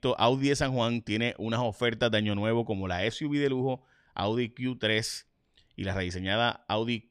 Audi de San Juan tiene unas ofertas de año nuevo como la SUV de lujo, Audi Q3 y la rediseñada Audi Q3.